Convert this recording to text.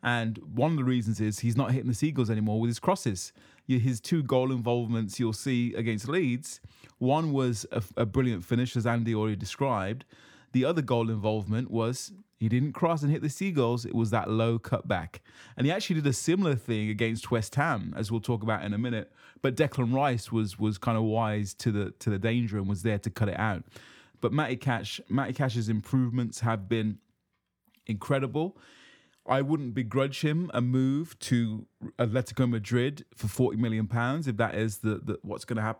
And one of the reasons is he's not hitting the Seagulls anymore with his crosses. His two goal involvements you'll see against Leeds one was a, a brilliant finish, as Andy already described, the other goal involvement was. He didn't cross and hit the seagulls. It was that low cutback, and he actually did a similar thing against West Ham, as we'll talk about in a minute. But Declan Rice was was kind of wise to the to the danger and was there to cut it out. But Matty, Cash, Matty Cash's improvements have been incredible. I wouldn't begrudge him a move to Atletico Madrid for 40 million pounds if that is the, the what's going to